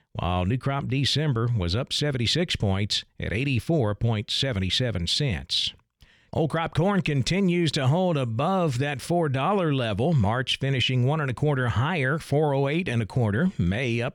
While new crop December was up 76 points at 84.77 cents, old crop corn continues to hold above that four dollar level. March finishing one and a quarter higher, 408 and a quarter. May up